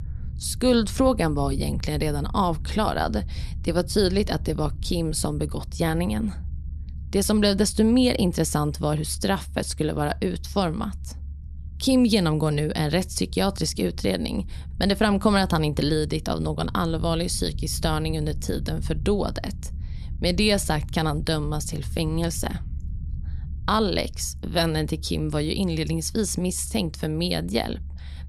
Skuldfrågan var egentligen redan avklarad. Det var tydligt att det var Kim som begått gärningen. Det som blev desto mer intressant var hur straffet skulle vara utformat. Kim genomgår nu en rättspsykiatrisk utredning, men det framkommer att han inte lidit av någon allvarlig psykisk störning under tiden för dådet. Med det sagt kan han dömas till fängelse. Alex, vännen till Kim, var ju inledningsvis misstänkt för medhjälp,